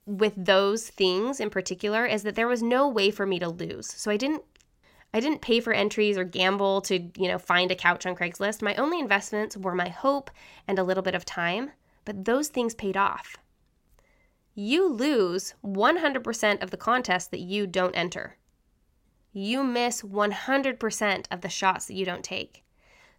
with those things in particular is that there was no way for me to lose, so I didn't, I didn't pay for entries or gamble to, you know, find a couch on Craigslist. My only investments were my hope and a little bit of time. But those things paid off. You lose 100% of the contests that you don't enter. You miss 100% of the shots that you don't take.